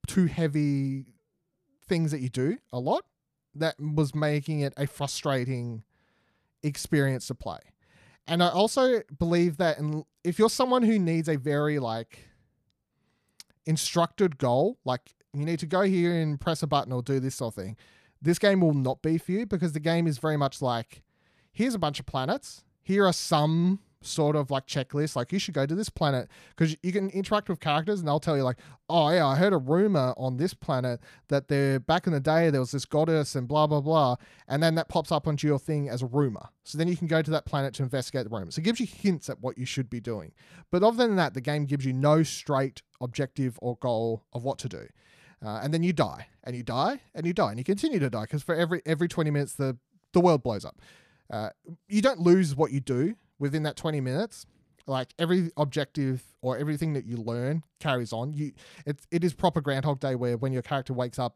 too heavy things that you do a lot that was making it a frustrating experience to play and i also believe that if you're someone who needs a very like instructed goal like you need to go here and press a button or do this sort of thing this game will not be for you because the game is very much like here's a bunch of planets here are some Sort of like checklist, like you should go to this planet because you can interact with characters, and they'll tell you, like, oh yeah, I heard a rumor on this planet that there, back in the day, there was this goddess and blah blah blah. And then that pops up onto your thing as a rumor. So then you can go to that planet to investigate the rumor. So it gives you hints at what you should be doing. But other than that, the game gives you no straight objective or goal of what to do. Uh, and then you die, and you die, and you die, and you continue to die because for every every twenty minutes, the the world blows up. Uh, you don't lose what you do within that 20 minutes like every objective or everything that you learn carries on you it's, it is proper Groundhog day where when your character wakes up